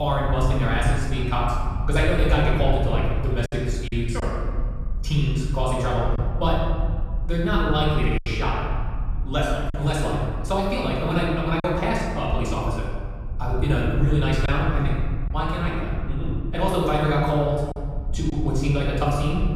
aren't busting their asses being cops cuz I know they've got to get called into like domestic disputes. Sure. Teens causing trouble. But they're not likely to get shot at. Less likely. Yeah. Less likely. So I feel like when I when I go past a police officer I, in a really nice town, I think. Why can't I do that? Mm-hmm. And also, if I ever got called to what seemed like a tough scene,